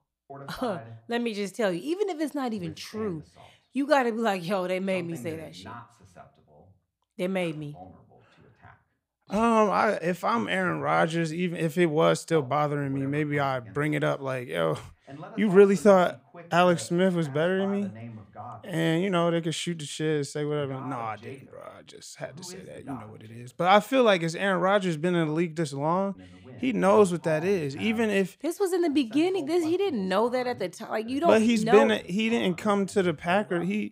Let me just tell you. Even if it's not even true, you got to be like, yo. They made me say that shit. They made me. Um, I if I'm Aaron Rodgers, even if it was still bothering me, maybe I bring it up like, yo. You really thought Alex Smith was better than me? And you know, they could shoot the shit, say whatever. No, I didn't, bro. I just had to say that. You know what it is. But I feel like, as Aaron Rodgers been in the league this long, he knows what that is. Even if this was in the beginning, this he didn't know that at the time. Like, you don't, but he's know. been, a, he didn't come to the Packers. He